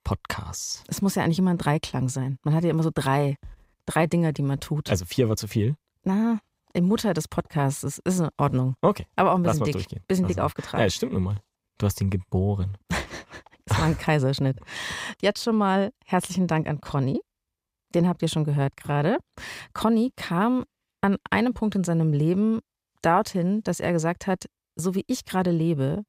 Podcasts. Es muss ja eigentlich immer ein Dreiklang sein. Man hat ja immer so drei. Drei Dinge, die man tut. Also vier war zu viel. Na, Mutter des Podcasts das ist in Ordnung. Okay. Aber auch ein bisschen dick. Ein bisschen also, dick aufgetragen. Ja, das stimmt nun mal. Du hast ihn geboren. das war ein Kaiserschnitt. Jetzt schon mal herzlichen Dank an Conny. Den habt ihr schon gehört gerade. Conny kam. An einem Punkt in seinem Leben dorthin, dass er gesagt hat: so wie ich gerade lebe